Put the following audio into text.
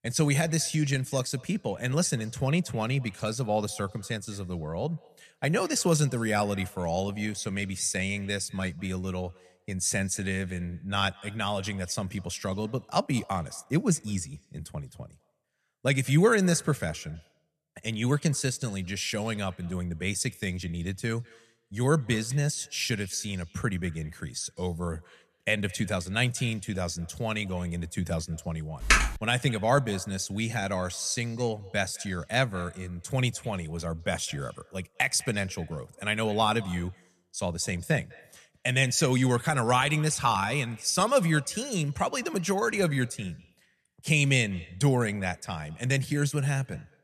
And so we had this huge influx of people. And listen, in 2020, because of all the circumstances of the world, I know this wasn't the reality for all of you. So maybe saying this might be a little insensitive and not acknowledging that some people struggled, but I'll be honest, it was easy in 2020. Like if you were in this profession and you were consistently just showing up and doing the basic things you needed to, your business should have seen a pretty big increase over end of 2019 2020 going into 2021 when i think of our business we had our single best year ever in 2020 was our best year ever like exponential growth and i know a lot of you saw the same thing and then so you were kind of riding this high and some of your team probably the majority of your team came in during that time and then here's what happened